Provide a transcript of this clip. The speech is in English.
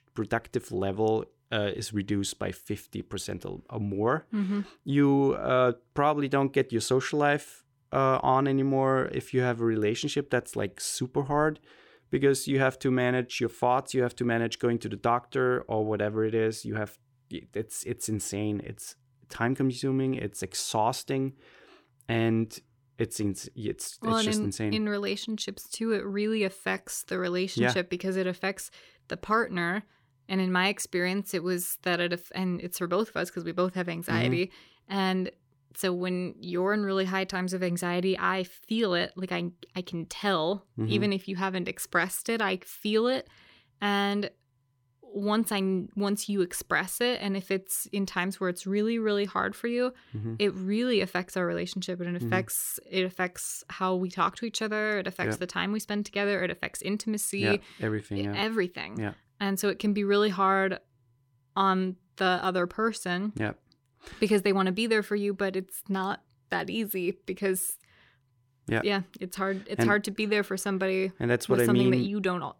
productive level, uh, is reduced by fifty percent or more. Mm-hmm. You uh, probably don't get your social life uh, on anymore if you have a relationship that's like super hard, because you have to manage your thoughts, you have to manage going to the doctor or whatever it is. You have it's it's insane. It's time consuming. It's exhausting, and it seems, it's well, it's it's just in, insane. In relationships too, it really affects the relationship yeah. because it affects the partner. And in my experience it was that it af- and it's for both of us because we both have anxiety. Mm-hmm. And so when you're in really high times of anxiety, I feel it like I I can tell, mm-hmm. even if you haven't expressed it, I feel it. And once I once you express it and if it's in times where it's really, really hard for you, mm-hmm. it really affects our relationship and it affects mm-hmm. it affects how we talk to each other. It affects yeah. the time we spend together. it affects intimacy, yeah, everything it, yeah. everything yeah. And so it can be really hard on the other person yeah. because they want to be there for you, but it's not that easy because, yeah, yeah it's, hard, it's and, hard to be there for somebody and that's what with I something mean. that you don't